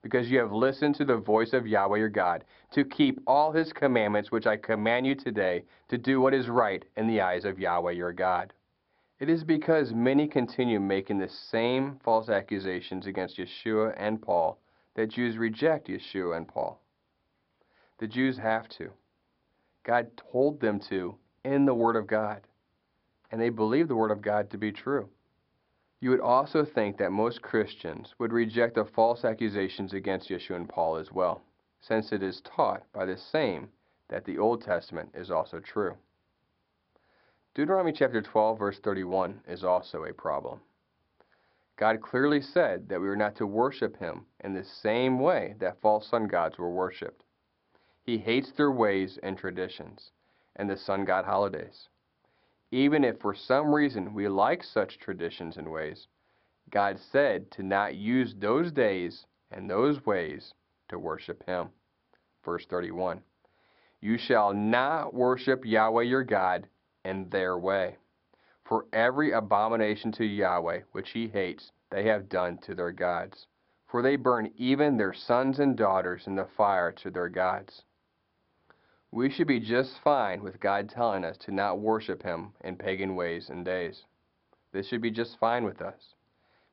because you have listened to the voice of Yahweh your God, to keep all his commandments, which I command you today to do what is right in the eyes of Yahweh your God. It is because many continue making the same false accusations against Yeshua and Paul that Jews reject Yeshua and Paul the jews have to god told them to in the word of god and they believe the word of god to be true you would also think that most christians would reject the false accusations against yeshua and paul as well since it is taught by the same that the old testament is also true deuteronomy chapter 12 verse 31 is also a problem god clearly said that we were not to worship him in the same way that false sun gods were worshipped he hates their ways and traditions, and the sun god holidays. Even if for some reason we like such traditions and ways, God said to not use those days and those ways to worship Him. Verse 31 You shall not worship Yahweh your God in their way. For every abomination to Yahweh which He hates, they have done to their gods. For they burn even their sons and daughters in the fire to their gods. We should be just fine with God telling us to not worship Him in pagan ways and days. This should be just fine with us,